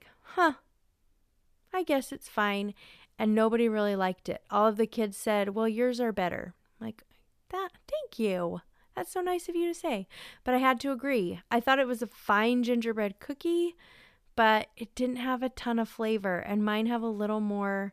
huh i guess it's fine and nobody really liked it all of the kids said well yours are better I'm like that thank you that's so nice of you to say but i had to agree i thought it was a fine gingerbread cookie but it didn't have a ton of flavor and mine have a little more